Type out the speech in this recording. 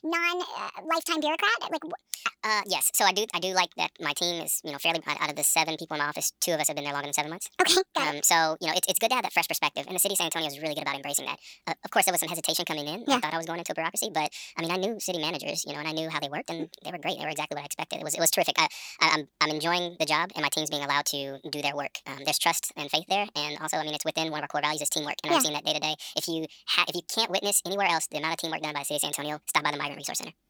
non uh, lifetime bureaucrat? Like wh- uh yes. So I do I do like that my team is, you know, fairly out of the seven people in my office, two of us have been there longer than 7 months. Okay, got um, it. Um so, you know, it's it's good to have that fresh perspective and the city of San Antonio is really good about embracing that. Uh, of course, there was some hesitation coming in. Yeah. I thought I was going into a bureaucracy, but I mean, I knew city managers, you know, and I knew how they worked and mm-hmm. they were great. They were exactly what I expected. It was it was terrific. I, I I'm I'm enjoying the job and my team's being allowed to do their work. Um, there's trust and faith there, and also, I mean, it's within one of our core values is teamwork, and yeah. i have seen that day to day. If you, ha- if you can't witness anywhere else the amount of teamwork done by the city of San Antonio, stop by the migrant resource center.